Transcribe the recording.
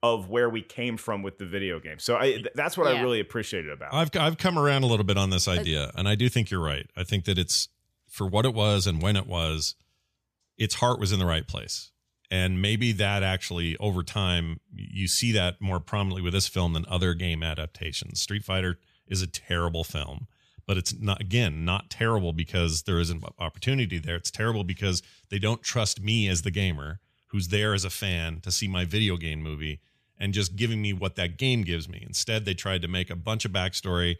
of where we came from with the video game. So I, th- that's what yeah. I really appreciated about it. I've, I've come around a little bit on this idea and I do think you're right. I think that it's for what it was and when it was, its heart was in the right place. And maybe that actually over time you see that more prominently with this film than other game adaptations. Street fighter is a terrible film. But it's not, again, not terrible because there isn't opportunity there. It's terrible because they don't trust me as the gamer who's there as a fan to see my video game movie and just giving me what that game gives me. Instead, they tried to make a bunch of backstory